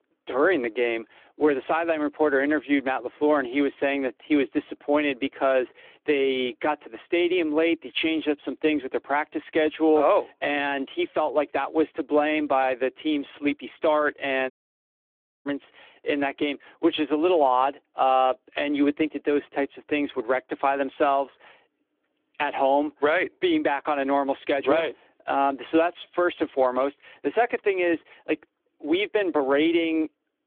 During the game, where the sideline reporter interviewed Matt Lafleur, and he was saying that he was disappointed because they got to the stadium late, they changed up some things with their practice schedule, oh. and he felt like that was to blame by the team's sleepy start and performance in that game, which is a little odd. Uh, and you would think that those types of things would rectify themselves at home, right? Being back on a normal schedule. Right. Um, so that's first and foremost. The second thing is like we've been berating.